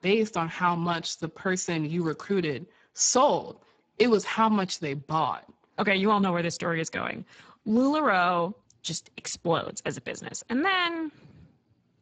based on how much the person you recruited sold, it was how much they bought. Okay, you all know where this story is going. LuLaRoe just explodes as a business. And then.